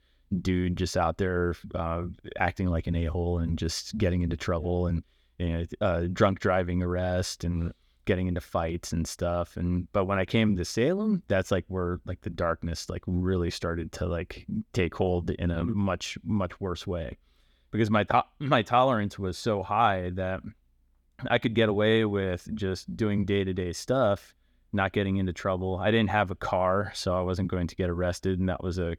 dude just out there uh acting like an a hole and just getting into trouble and you know uh drunk driving arrest and getting into fights and stuff and but when I came to Salem that's like where like the darkness like really started to like take hold in a much much worse way because my to- my tolerance was so high that I could get away with just doing day-to-day stuff, not getting into trouble. I didn't have a car so I wasn't going to get arrested and that was a